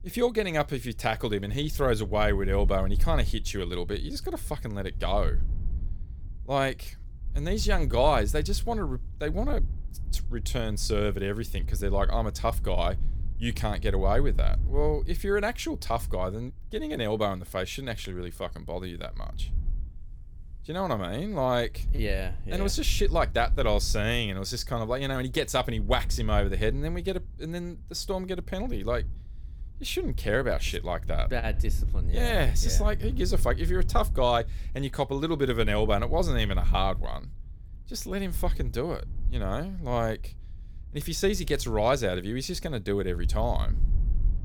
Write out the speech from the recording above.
if you're getting up, if you tackled him and he throws a wayward elbow and he kind of hits you a little bit, you just got to fucking let it go. Like and these young guys, they just want to they want to return serve at everything because they're like, I'm a tough guy. You can't get away with that. Well, if you're an actual tough guy, then getting an elbow in the face shouldn't actually really fucking bother you that much do you know what I mean like yeah, yeah and it was just shit like that that I was seeing and it was just kind of like you know and he gets up and he whacks him over the head and then we get a and then the storm get a penalty like you shouldn't care about it's shit like that bad discipline yeah, yeah it's yeah. just like who gives a fuck if you're a tough guy and you cop a little bit of an elbow and it wasn't even a hard one just let him fucking do it you know like and if he sees he gets a rise out of you he's just going to do it every time